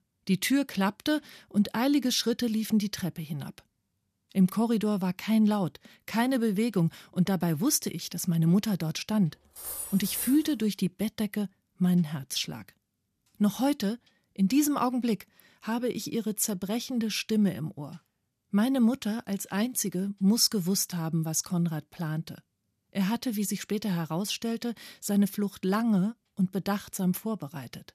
Die Tür klappte, und eilige Schritte liefen die Treppe hinab. Im Korridor war kein Laut, keine Bewegung, und dabei wusste ich, dass meine Mutter dort stand. Und ich fühlte durch die Bettdecke meinen Herzschlag. Noch heute, in diesem Augenblick habe ich ihre zerbrechende Stimme im Ohr. Meine Mutter als Einzige muss gewusst haben, was Konrad plante. Er hatte, wie sich später herausstellte, seine Flucht lange und bedachtsam vorbereitet.